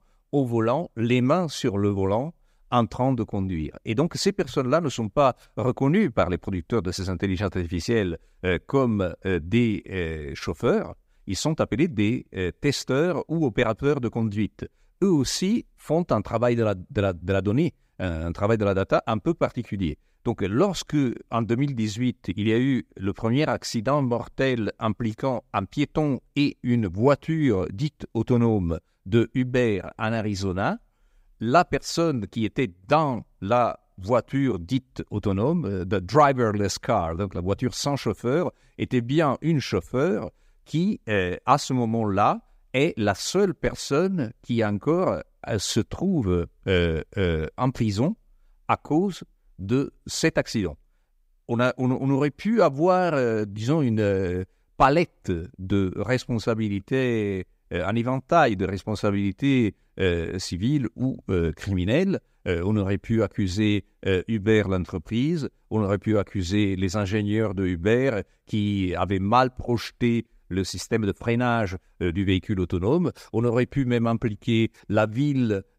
au volant, les mains sur le volant, en train de conduire. Et donc ces personnes-là ne sont pas reconnues par les producteurs de ces intelligences artificielles euh, comme euh, des euh, chauffeurs, ils sont appelés des euh, testeurs ou opérateurs de conduite. Eux aussi font un travail de la, de, la, de la donnée, un travail de la data un peu particulier. Donc lorsque, en 2018, il y a eu le premier accident mortel impliquant un piéton et une voiture dite autonome, de Hubert en Arizona, la personne qui était dans la voiture dite autonome, the driverless car, donc la voiture sans chauffeur, était bien une chauffeur qui, euh, à ce moment-là, est la seule personne qui encore euh, se trouve euh, euh, en prison à cause de cet accident. On, a, on, on aurait pu avoir, euh, disons, une euh, palette de responsabilités. Un éventail de responsabilités euh, civiles ou euh, criminelles. Euh, on aurait pu accuser euh, Uber, l'entreprise, on aurait pu accuser les ingénieurs de Uber qui avaient mal projeté le système de freinage euh, du véhicule autonome. On aurait pu même impliquer la ville euh,